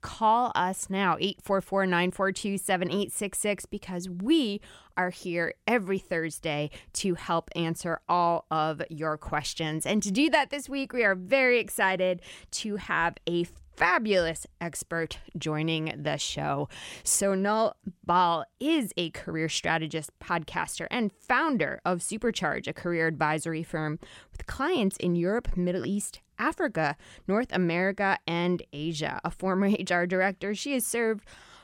call us now 844 942 7866 because we are here every Thursday to help answer all of your questions. And to do that this week, we are very excited to have a Fabulous expert joining the show. So, Null Ball is a career strategist, podcaster, and founder of Supercharge, a career advisory firm with clients in Europe, Middle East, Africa, North America, and Asia. A former HR director, she has served